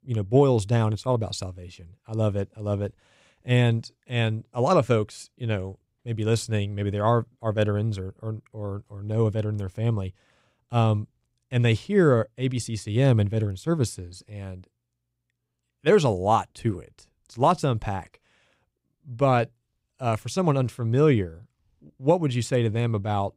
you know boils down it's all about salvation i love it i love it and and a lot of folks you know maybe listening maybe there are our, our veterans or, or or or know a veteran in their family um and they hear ABCCM and Veteran Services, and there's a lot to it. It's lots to unpack. But uh, for someone unfamiliar, what would you say to them about